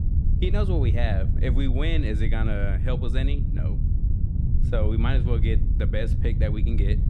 He knows what we have. If we win, is it gonna help us any? No. So we might as well get the best pick that we can get